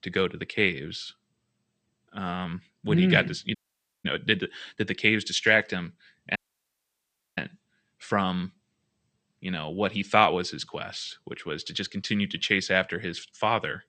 to go to the caves? Um, when mm. he got this, you know, did the, did the caves distract him and from you know what he thought was his quest, which was to just continue to chase after his father?